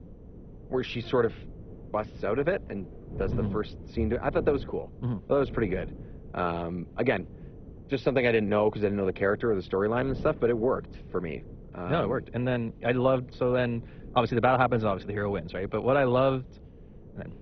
where she sort of busts out of it and does the mm-hmm. first scene. to I thought that was cool. Mm-hmm. Well, that was pretty good. Um, again, just something I didn't know because I didn't know the character or the storyline and stuff, but it worked for me. Um, no, it worked. And then I loved. So then. Obviously the battle happens and obviously the hero wins, right? But what I loved, and then